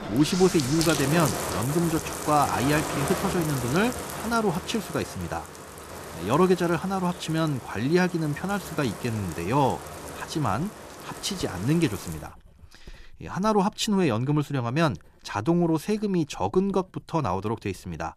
55세 이후가 되면 연금저축과 IRP에 흩어져 있는 돈을 하나로 합칠 수가 있습니다. 여러 계좌를 하나로 합치면 관리하기는 편할 수가 있겠는데요 하지만 합치지 않는 게 좋습니다 하나로 합친 후에 연금을 수령하면 자동으로 세금이 적은 것부터 나오도록 돼 있습니다